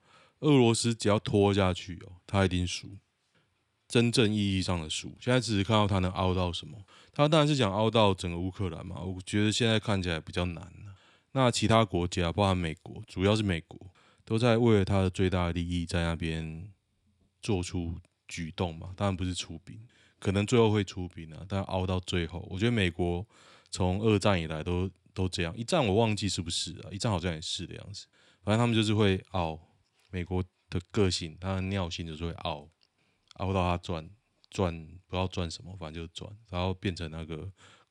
，俄罗斯只要拖下去哦，他一定输，真正意义上的输。现在只是看到他能凹到什么，他当然是想凹到整个乌克兰嘛。我觉得现在看起来比较难了、啊。那其他国家，包含美国，主要是美国，都在为了他的最大的利益在那边做出举动嘛。当然不是出兵。可能最后会出兵啊，但熬到最后，我觉得美国从二战以来都都这样，一战我忘记是不是啊，一战好像也是这样子，反正他们就是会熬。美国的个性，他的尿性就是会熬，熬到他赚赚不知道赚什么，反正就赚，然后变成那个